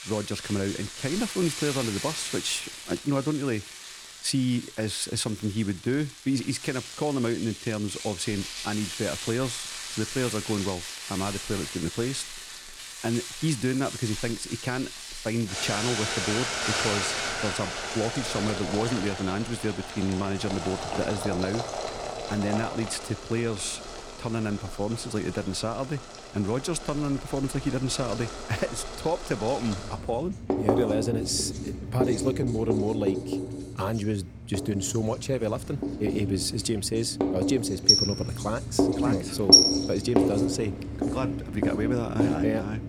Rodgers coming out and kind of throwing his players under the bus, which you know, I don't really see as, as something he would do. But he's, he's kind of calling them out in terms of saying, I need better players. So the players are going, Well, am I the player that's getting replaced? And he's doing that because he thinks he can't find the channel with the board because there's a blockage somewhere that wasn't there when Andrew was there between manager and the board that is there now. And then that leads to players turning in performances like they did on Saturday. And Rogers turning on the performance like he did on Saturday. It's top to bottom appalling. Yeah, it really is. And it's it, Paddy, it's looking more and more like Andrew is just doing so much heavy lifting. It he, he was, as James says, well, as James says, papering over the clacks. Clacks. You know, so, but as James doesn't say. I'm glad we got away with that. Aye. Yeah. yeah.